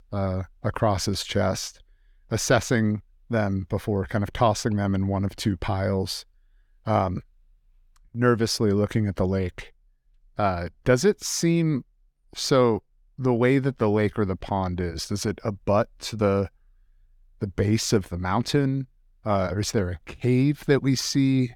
uh, across his chest, assessing them before kind of tossing them in one of two piles, um, nervously looking at the lake. Uh, does it seem so the way that the lake or the pond is, does it abut to the, the base of the mountain? Uh, or is there a cave that we see?